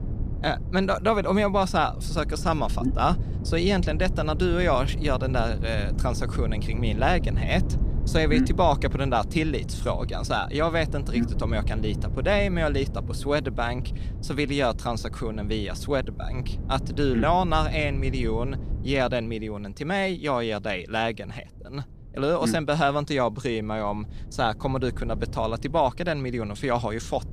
Mm. Men David, om jag bara så försöker sammanfatta. Mm. Så egentligen, detta när du och jag gör den där transaktionen kring min lägenhet så är vi mm. tillbaka på den där tillitsfrågan. så här, Jag vet inte mm. riktigt om jag kan lita på dig, men jag litar på Swedbank så vill jag göra transaktionen via Swedbank. Att du mm. lånar en miljon, ger den miljonen till mig, jag ger dig lägenheten. Eller? Och sen mm. behöver inte jag bry mig om, så här, kommer du kunna betala tillbaka den miljonen? För jag har ju